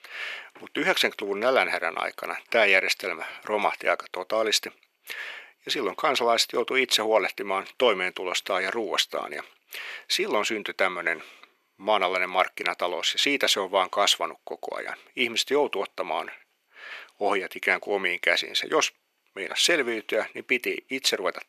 Mutta 90-luvun nälänherän aikana tämä järjestelmä romahti aika totaalisti, ja silloin kansalaiset joutuivat itse huolehtimaan toimeentulostaan ja ruoastaan. Ja silloin syntyi tämmöinen maanalainen markkinatalous ja siitä se on vaan kasvanut koko ajan. Ihmiset joutuu ottamaan ohjat ikään kuin omiin käsiinsä. Jos meidän selviytyä, niin piti itse ruveta